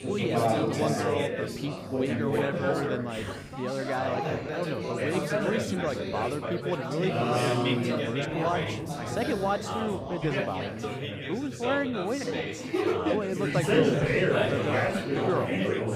Well yeah, like the, the one girl, her pink wig or whatever, then like the other guy like the, the I don't know, the wigs, it always seemed to like bother people and it really bothered me my first watch. My second watch through, it doesn't bother me. Who was wearing a wig? Well, it looked like real fake. The the pink the girl.